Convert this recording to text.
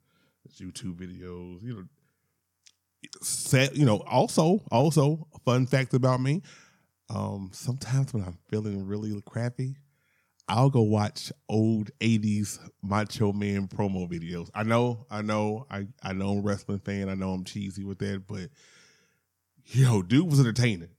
YouTube videos, you know. Set, you know, also also a fun fact about me. Um, sometimes when I'm feeling really crappy, I'll go watch old '80s Macho Man promo videos. I know, I know, I, I know I'm a wrestling fan. I know I'm cheesy with that, but yo, dude was entertaining.